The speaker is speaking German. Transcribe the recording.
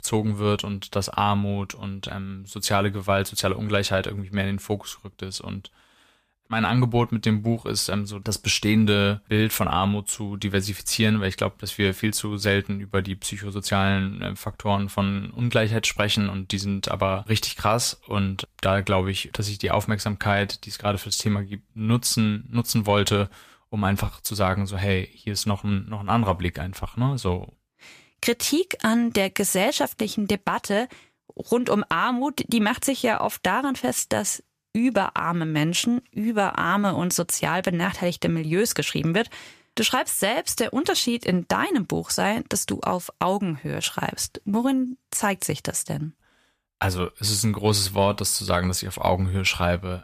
wird und dass Armut und ähm, soziale Gewalt, soziale Ungleichheit irgendwie mehr in den Fokus rückt ist und mein Angebot mit dem Buch ist, um so das bestehende Bild von Armut zu diversifizieren, weil ich glaube, dass wir viel zu selten über die psychosozialen Faktoren von Ungleichheit sprechen und die sind aber richtig krass. Und da glaube ich, dass ich die Aufmerksamkeit, die es gerade für das Thema gibt, nutzen nutzen wollte, um einfach zu sagen, so hey, hier ist noch ein noch ein anderer Blick einfach, ne? So Kritik an der gesellschaftlichen Debatte rund um Armut, die macht sich ja oft daran fest, dass Überarme Menschen, überarme und sozial benachteiligte Milieus geschrieben wird. Du schreibst selbst, der Unterschied in deinem Buch sei, dass du auf Augenhöhe schreibst. Worin zeigt sich das denn? Also, es ist ein großes Wort, das zu sagen, dass ich auf Augenhöhe schreibe,